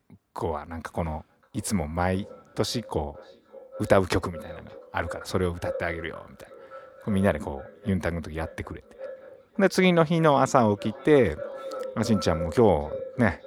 こうはなんかこのいつも毎年こう歌う曲みたいなのがあるからそれを歌ってあげるよみたいなこうみんなでこうユンタングの時やってくれてで次の日の朝起きてあしんちゃんも今日ね